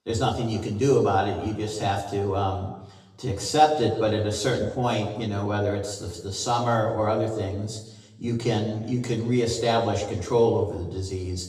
there's nothing you can do about it. You just have to um, to accept it. But at a certain point, you know, whether it's the, the summer or other things, you can you can reestablish control over the disease.